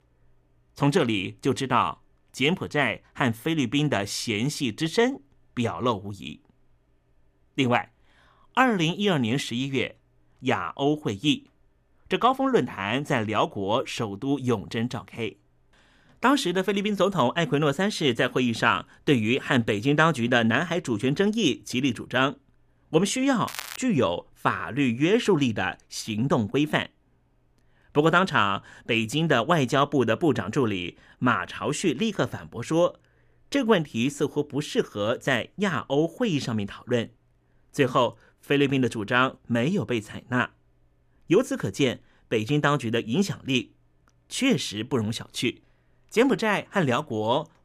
从这里就知道。柬埔寨和菲律宾的嫌隙之深表露无遗。另外，二零一二年十一月，亚欧会议这高峰论坛在辽国首都永贞召开。当时的菲律宾总统艾奎诺三世在会议上对于和北京当局的南海主权争议极力主张：我们需要具有法律约束力的行动规范。不过，当场，北京的外交部的部长助理马朝旭立刻反驳说，这个问题似乎不适合在亚欧会议上面讨论。最后，菲律宾的主张没有被采纳。由此可见，北京当局的影响力确实不容小觑。柬埔寨和辽国